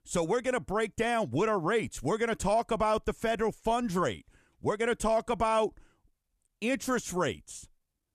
so we're going to break down what are rates we're going to talk about the federal fund rate we're going to talk about interest rates